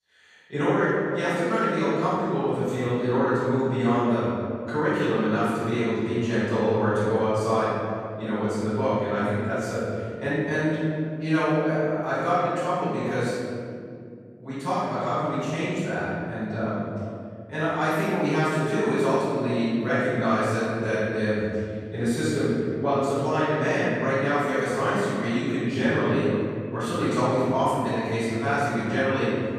in order you have to kind of be all comfortable with a field in order to move beyond the curriculum enough to be able to be gentle or to go outside you know what's in the book and I think that's a and and you know I've gotten in trouble because we talk about how can we change that, and um, and I think what we have to do is ultimately recognize that that um, in a system, well, in supply and demand, right now, if you have a science degree, you can generally, or certainly, it's always often been the case in the past, you can generally